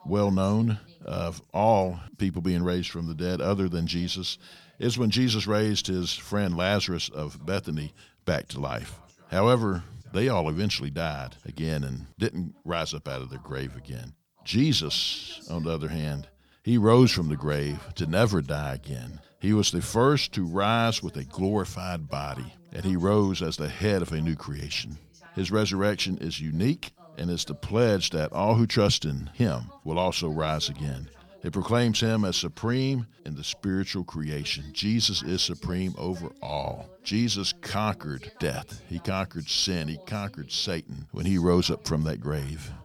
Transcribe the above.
well known. Of all people being raised from the dead, other than Jesus, is when Jesus raised his friend Lazarus of Bethany back to life. However, they all eventually died again and didn't rise up out of their grave again. Jesus, on the other hand, he rose from the grave to never die again. He was the first to rise with a glorified body, and he rose as the head of a new creation. His resurrection is unique. And it's the pledge that all who trust in him will also rise again. It proclaims him as supreme in the spiritual creation. Jesus is supreme over all. Jesus conquered death. He conquered sin. He conquered Satan when he rose up from that grave.